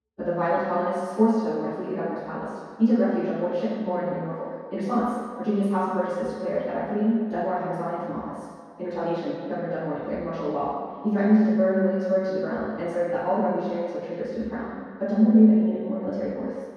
But the violent colonists forced Dunmore to flee the governor's palace. He took refuge on board a ship moored near Norfolk. In response, Virginia's House of Burgesses declared that by fleeing, Dunmore had resigned from office. In retaliation, Governor Dunmore declared martial law. He threatened to burn Williamsburg to the ground and asserted that all the revolutionaries were traitors to the crown. But Dunmore knew that he needed more military force.